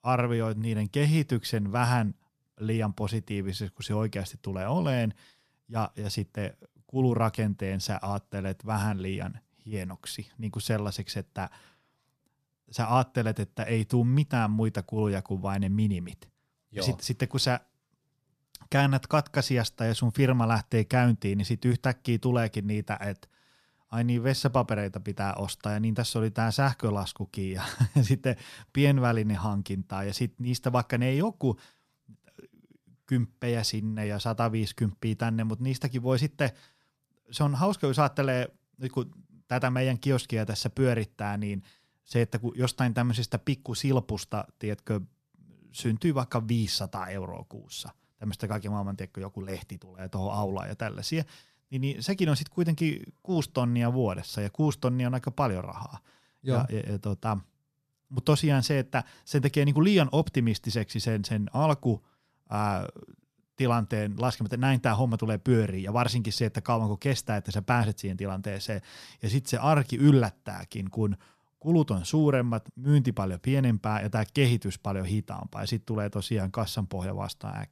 arvioit niiden kehityksen vähän liian positiivisesti kun se oikeasti tulee oleen ja, ja sitten kulurakenteen sä ajattelet vähän liian hienoksi. Niin Sellaiseksi, että sä ajattelet, että ei tule mitään muita kuluja kuin vain ne minimit. Ja sit, sitten kun sä käännät katkasiasta ja sun firma lähtee käyntiin, niin sitten yhtäkkiä tuleekin niitä, että ai niin vessapapereita pitää ostaa ja niin tässä oli tämä sähkölasku ja, ja sitten pienvälinehankintaa hankintaa ja sitten niistä vaikka ne ei joku kymppejä sinne ja 150 tänne, mutta niistäkin voi sitten, se on hauska, jos ajattelee, kun tätä meidän kioskia tässä pyörittää, niin se, että kun jostain tämmöisestä pikkusilpusta, tiedätkö, syntyy vaikka 500 euroa kuussa, tämmöistä kaiken maailman, joku lehti tulee tuohon aulaan ja tällaisia, niin sekin on sitten kuitenkin kuusi tonnia vuodessa, ja kuusi tonnia on aika paljon rahaa. Ja, ja, ja, tota, Mutta tosiaan se, että se tekee niinku liian optimistiseksi sen, sen alkutilanteen laskemat, että näin tämä homma tulee pyöriin, ja varsinkin se, että kauanko kestää, että sä pääset siihen tilanteeseen. Ja sitten se arki yllättääkin, kun kulut on suuremmat, myynti paljon pienempää, ja tämä kehitys paljon hitaampaa, ja sitten tulee tosiaan kassan pohja vastaan